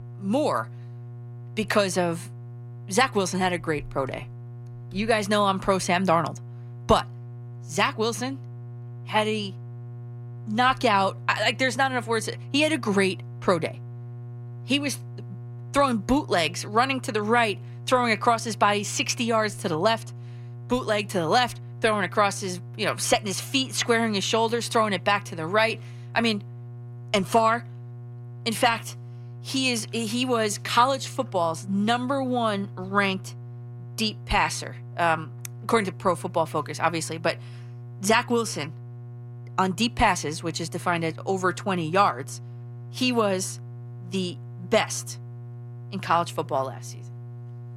more because of zach wilson had a great pro day you guys know i'm pro sam darnold but zach wilson had a knockout like there's not enough words he had a great pro day he was throwing bootlegs, running to the right, throwing across his body sixty yards to the left, bootleg to the left, throwing across his you know setting his feet, squaring his shoulders, throwing it back to the right. I mean, and far. In fact, he is he was college football's number one ranked deep passer, um, according to Pro Football Focus, obviously. But Zach Wilson on deep passes, which is defined as over twenty yards, he was the best in college football last season.